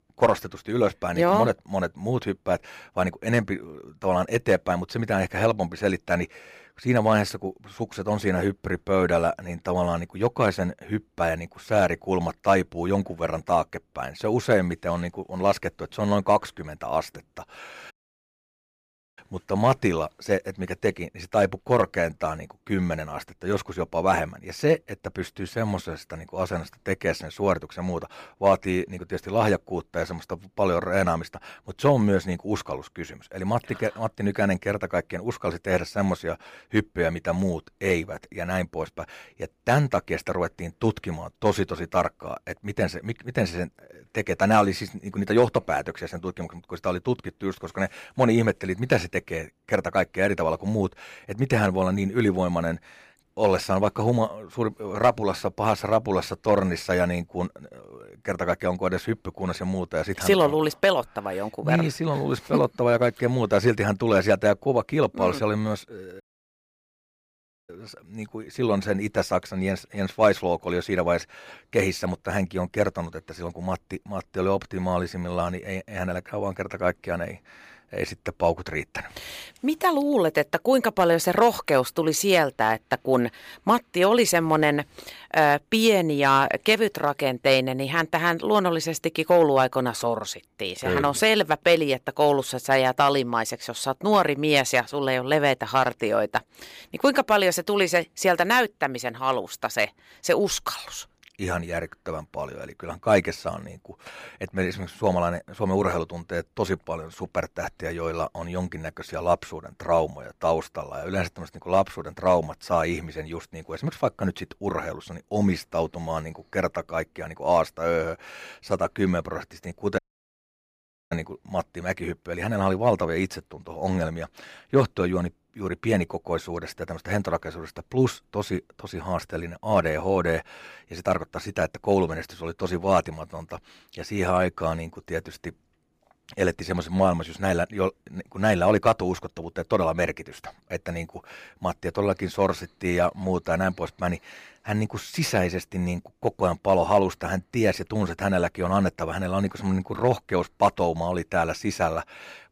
korostetusti ylöspäin niin kuin monet, monet muut hyppäät, vaan niin kuin enempi tavallaan eteenpäin, mutta se mitä on ehkä helpompi selittää, niin Siinä vaiheessa, kun sukset on siinä hyppyripöydällä, niin tavallaan niin kuin jokaisen hyppäjän niin kuin säärikulmat taipuu jonkun verran taakkepäin. Se useimmiten on, niin kuin on laskettu, että se on noin 20 astetta. Mutta Matilla se, että mikä teki, niin se taipuu korkeintaan niin kuin 10 astetta, joskus jopa vähemmän. Ja se, että pystyy semmoisesta niin asennosta tekemään sen suorituksen ja muuta, vaatii niin kuin tietysti lahjakkuutta ja semmoista paljon reenaamista. Mutta se on myös niin kuin uskalluskysymys. Eli Matti, Matti Nykänen kertakaikkien uskalsi tehdä semmoisia hyppyjä, mitä muut ei. Eivät ja näin poispäin. Ja tämän takia sitä ruvettiin tutkimaan tosi tosi tarkkaa, että miten se, miten se sen tekee. Tai oli siis niinku niitä johtopäätöksiä sen tutkimuksessa, mutta kun sitä oli tutkittu just, koska ne moni ihmetteli, että mitä se tekee kerta kaikkiaan eri tavalla kuin muut, että miten hän voi olla niin ylivoimainen ollessaan vaikka huma, suuri, rapulassa, pahassa rapulassa tornissa ja niin kuin, Kerta kaikkiaan, onko edes hyppykunnassa ja muuta. Ja sit hän silloin, tuo... luulisi niin, silloin luulisi pelottava jonkun Niin, silloin pelottava ja kaikkea muuta, ja silti hän tulee sieltä, ja kova kilpailu, se mm-hmm. oli myös, äh, niin kuin silloin sen Itä-Saksan Jens, Jens Weislok oli jo siinä vaiheessa kehissä, mutta hänkin on kertonut, että silloin kun Matti, Matti oli optimaalisimmillaan, niin ei, ei hänellä vaan kerta kaikkiaan ei... Ei sitten paukut riittänyt. Mitä luulet, että kuinka paljon se rohkeus tuli sieltä, että kun Matti oli semmoinen pieni ja kevytrakenteinen, niin häntä hän tähän luonnollisestikin kouluaikana sorsittiin. hän on selvä peli, että koulussa sä jää talimaiseksi, jos sä oot nuori mies ja sulle ei ole leveitä hartioita. Niin kuinka paljon se tuli se, sieltä näyttämisen halusta, se, se uskallus? ihan järkyttävän paljon. Eli kyllähän kaikessa on niin kuin, että me esimerkiksi suomalainen, Suomen urheilu tuntee tosi paljon supertähtiä, joilla on jonkinnäköisiä lapsuuden traumoja taustalla. Ja yleensä tämmöiset niin kuin, lapsuuden traumat saa ihmisen just niin kuin, esimerkiksi vaikka nyt sit urheilussa niin omistautumaan niin kerta kaikkiaan niin aasta ö-h, 110 prosenttisesti, kuten niin Matti Mäkihyppy. Eli hänellä oli valtavia itsetunto-ongelmia. Johtojuoni juuri pienikokoisuudesta ja tämmöistä hentorakaisuudesta plus tosi, tosi haasteellinen ADHD. Ja se tarkoittaa sitä, että koulumenestys oli tosi vaatimatonta. Ja siihen aikaan niin kuin tietysti Eletti semmoisessa maailmassa, jos näillä, jo, niin kun näillä, oli katuuskottavuutta ja todella merkitystä, että niin Mattia todellakin sorsittiin ja muuta ja näin poispäin, niin hän niin kuin sisäisesti niin kuin koko ajan palo halusta, hän tiesi ja tunsi, että hänelläkin on annettava, hänellä on niin kuin semmoinen niin kuin rohkeuspatouma oli täällä sisällä,